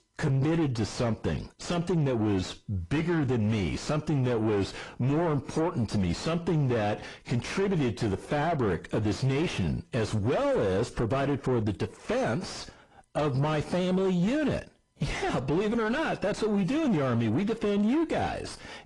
committed to something, something that was bigger than me, something that was more important to me, something that contributed to the fabric of this nation as well as provided for the defense of my family unit. Yeah, believe it or not, that's what we do in the army. We defend you guys.